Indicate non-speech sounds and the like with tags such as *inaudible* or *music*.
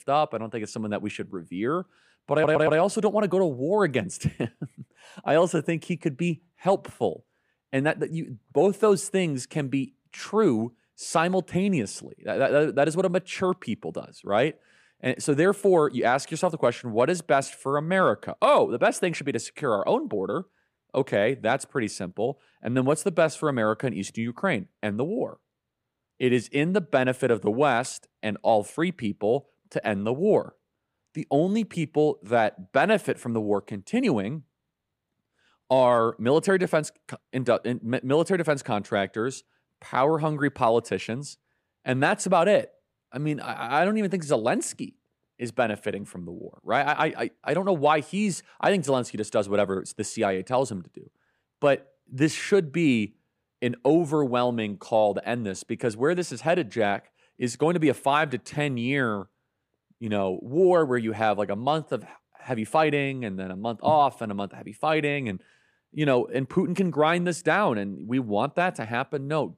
up. I don't think it's someone that we should revere. But I also don't want to go to war against him. *laughs* I also think he could be helpful. And that, that you, both those things can be true simultaneously. That, that, that is what a mature people does, right? And so therefore, you ask yourself the question what is best for America? Oh, the best thing should be to secure our own border. Okay, that's pretty simple. And then what's the best for America and Eastern Ukraine? End the war. It is in the benefit of the West and all free people to end the war. The only people that benefit from the war continuing are military defense military defense contractors power hungry politicians and that's about it I mean I, I don't even think Zelensky is benefiting from the war right I, I I don't know why he's I think Zelensky just does whatever the CIA tells him to do but this should be an overwhelming call to end this because where this is headed jack is going to be a five to ten year you know war where you have like a month of heavy fighting and then a month off and a month of heavy fighting and you know, and Putin can grind this down, and we want that to happen. No,